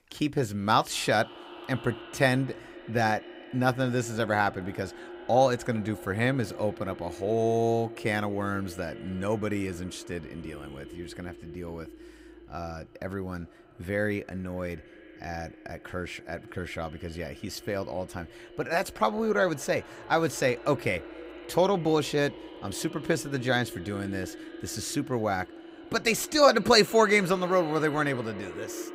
keep his mouth shut and pretend that nothing of this has ever happened because. All it's going to do for him is open up a whole can of worms that nobody is interested in dealing with. You're just going to have to deal with uh, everyone very annoyed at at, Kersh- at Kershaw because, yeah, he's failed all the time. But that's probably what I would say. I would say, okay, total bullshit. I'm super pissed at the Giants for doing this. This is super whack. But they still had to play four games on the road where they weren't able to do this.